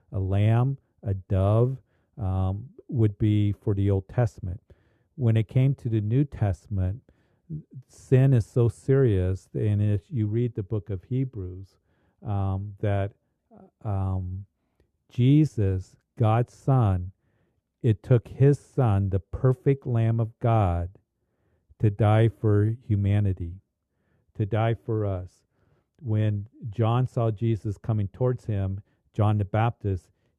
a lamb, a dove, um, would be for the Old Testament. When it came to the New Testament, sin is so serious. And if you read the book of Hebrews, um, that um, Jesus, God's son, it took his son, the perfect Lamb of God, to die for humanity, to die for us. When John saw Jesus coming towards him, John the Baptist,